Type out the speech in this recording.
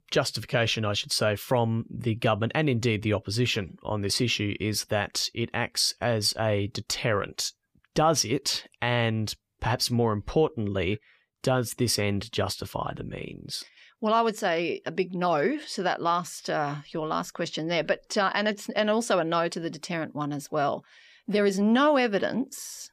justification i should say from the government and indeed the opposition on this issue is that it acts as a deterrent does it and perhaps more importantly does this end justify the means well i would say a big no to that last uh, your last question there but uh, and it's and also a no to the deterrent one as well there is no evidence